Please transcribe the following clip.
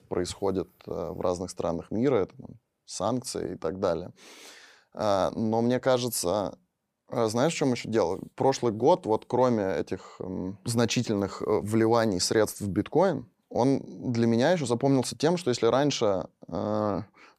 происходят в разных странах мира, это, там, санкции и так далее. Но мне кажется, знаешь, в чем еще дело? Прошлый год, вот кроме этих значительных вливаний средств в биткоин, он для меня еще запомнился тем, что если раньше,